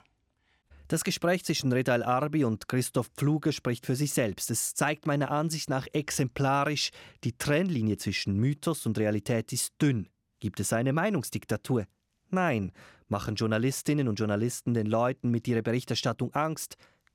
Das Gespräch zwischen Redal Arbi und Christoph Pfluger spricht für sich selbst. Es zeigt meiner Ansicht nach exemplarisch, die Trennlinie zwischen Mythos und Realität ist dünn. Gibt es eine Meinungsdiktatur? Nein. Machen Journalistinnen und Journalisten den Leuten mit ihrer Berichterstattung Angst?